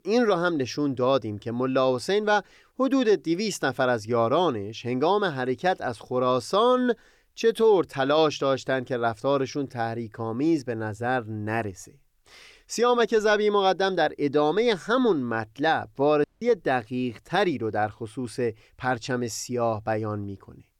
این را هم نشون دادیم که ملا حسین و حدود دیویس نفر از یارانش هنگام حرکت از خراسان چطور تلاش داشتند که رفتارشون تحریکامیز به نظر نرسه سیامک زبی مقدم در ادامه همون مطلب وارسی دقیق تری رو در خصوص پرچم سیاه بیان میکنه.